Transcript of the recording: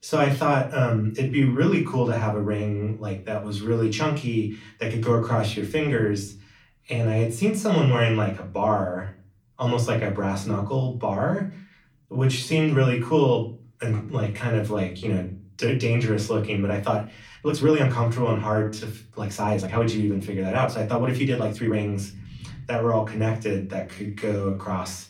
So I thought um it'd be really cool to have a ring like that was really chunky that could go across your fingers and I had seen someone wearing like a bar almost like a brass knuckle bar which seemed really cool and like kind of like you know d- dangerous looking but I thought looks really uncomfortable and hard to like size like how would you even figure that out so i thought what if you did like three rings that were all connected that could go across